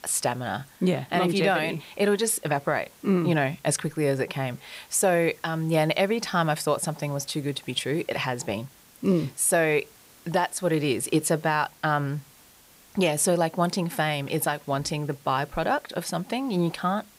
stamina. Yeah. And longevity. if you don't, it'll just evaporate, mm. you know, as quickly as it came. So, um, yeah. And every time I've thought something was too good to be true, it has been. Mm. So that's what it is. It's about, um, yeah. So, like wanting fame, it's like wanting the byproduct of something. And you can't